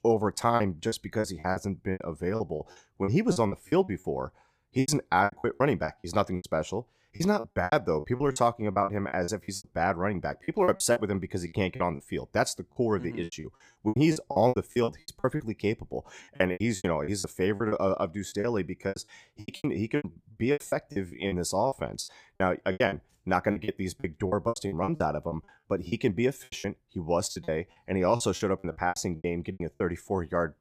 over time just because he hasn't been available. When he was on the field before, he's an adequate running back. He's nothing special. He's not bad though. People are talking about him as if he's a bad running back. People are upset with him because he can't get on the field. That's the core of the mm-hmm. issue. When he's on the field, he's perfectly capable. And he's, you know, he's a favorite of, of Deuce Daly because he can, he can be effective in this offense. Now, again, not going to get these big door busting runs out of him, but he can be efficient. He was today. And he also showed up in the passing game getting a 34 yard